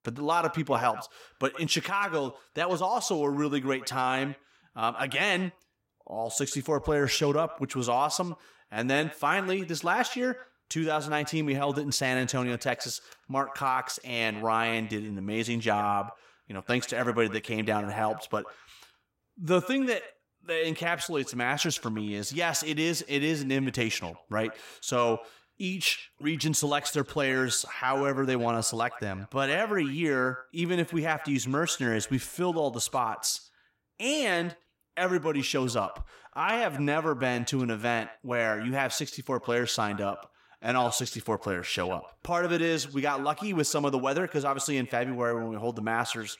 but a lot of people helped. But in Chicago, that was also a really great time. Um, again, all sixty-four players showed up, which was awesome. And then finally, this last year, two thousand nineteen, we held it in San Antonio, Texas. Mark Cox and Ryan did an amazing job. You know, thanks to everybody that came down and helped. But the thing that that encapsulates the Masters for me is, yes, it is it is an invitational, right? So each region selects their players however they want to select them but every year even if we have to use mercenaries we filled all the spots and everybody shows up i have never been to an event where you have 64 players signed up and all 64 players show up part of it is we got lucky with some of the weather because obviously in february when we hold the masters